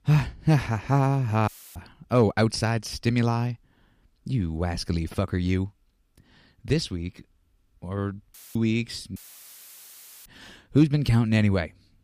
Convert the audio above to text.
Ha ha ha! Oh, outside stimuli! You wascally fucker! You. This week, or two weeks, who's been counting anyway?